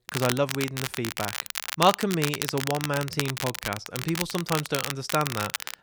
because I love reading the feedback. Mark and Me is a one man team podcast, and people sometimes don't understand that.